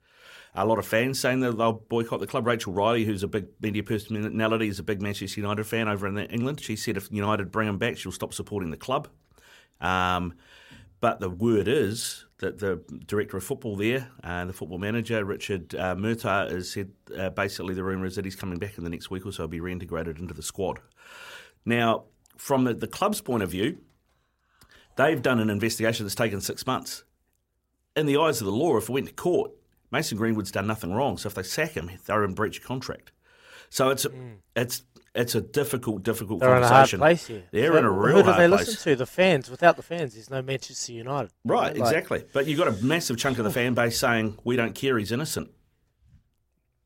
A lot of fans saying that they'll boycott the club. Rachel Riley, who's a big media personality, is a big Manchester United fan over in England. She said if United bring him back, she'll stop supporting the club. Um, but the word is that the director of football there, and uh, the football manager, Richard uh, Murta has said uh, basically the rumour is that he's coming back in the next week or so, he'll be reintegrated into the squad. Now, from the, the club's point of view, they've done an investigation that's taken six months. In the eyes of the law, if it went to court, Mason Greenwood's done nothing wrong. So if they sack him, they're in breach of contract. So it's a, mm. it's, it's a difficult, difficult they're conversation. They're in a hard place here. They're so in a real place. Who do they listen to? The fans. Without the fans, there's no Manchester United. Right, they're exactly. Like... But you've got a massive chunk of the fan base saying, we don't care, he's innocent. He